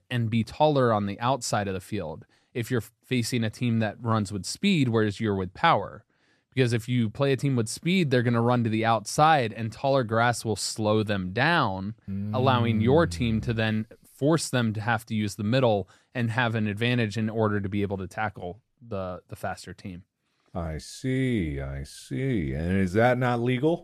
and be taller on the outside of the field if you're facing a team that runs with speed whereas you're with power because if you play a team with speed they're going to run to the outside and taller grass will slow them down mm. allowing your team to then force them to have to use the middle and have an advantage in order to be able to tackle the the faster team i see i see and is that not legal